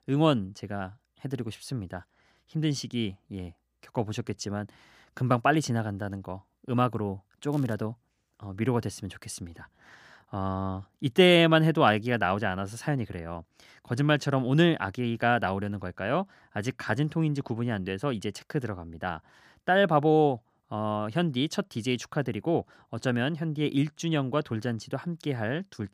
응원 제가 해드리고 싶습니다 힘든 시기 예 겪어보셨겠지만 금방 빨리 지나간다는 거 음악으로 조금이라도 어, 미루가 됐으면 좋겠습니다 어, 이때만 해도 아기가 나오지 않아서 사연이 그래요 거짓말처럼 오늘 아기가 나오려는 걸까요? 아직 가진 통인지 구분이 안돼서 이제 체크 들어갑니다 딸바보 어, 현디 첫 DJ 축하드리고 어쩌면 현디의 1주년과 돌잔치도 함께할